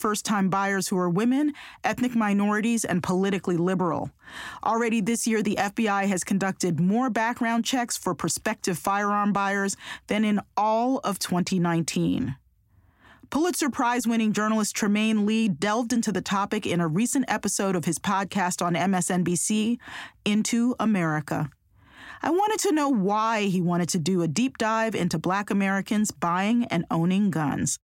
first time buyers who are women, ethnic minorities, and politically liberal. Already this year, the FBI has conducted more background checks for prospective firearm buyers than in all of 2019. Pulitzer Prize winning journalist Tremaine Lee delved into the topic in a recent episode of his podcast on MSNBC, Into America. I wanted to know why he wanted to do a deep dive into black Americans buying and owning guns.